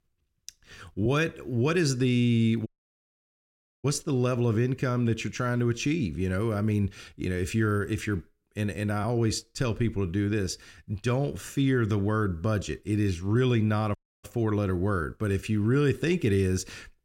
What what is the what's the level of income that you're trying to achieve? You know, I mean, you know, if you're if you're and and I always tell people to do this, don't fear the word budget. It is really not a four-letter word. But if you really think it is,